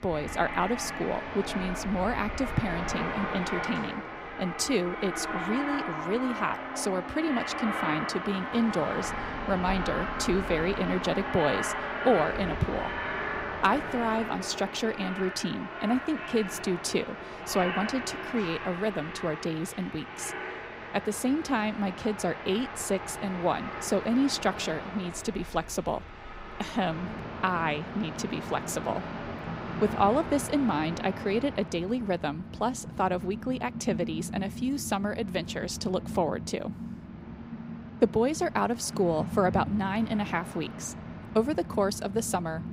boys are out of school, which means more active parenting and entertaining. And two, it's really, really hot, so we're pretty much confined to being indoors, reminder two very energetic boys, or in a pool. I thrive on structure and routine, and I think kids do too, so I wanted to create a rhythm to our days and weeks. At the same time, my kids are eight, six, and one, so any structure needs to be flexible. Ahem, I need to be flexible. With all of this in mind, I created a daily rhythm, plus, thought of weekly activities and a few summer adventures to look forward to. The boys are out of school for about nine and a half weeks. Over the course of the summer,